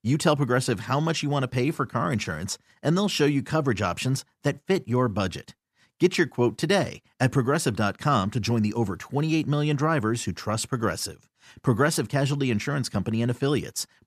You tell Progressive how much you want to pay for car insurance, and they'll show you coverage options that fit your budget. Get your quote today at progressive.com to join the over 28 million drivers who trust Progressive. Progressive Casualty Insurance Company and affiliates.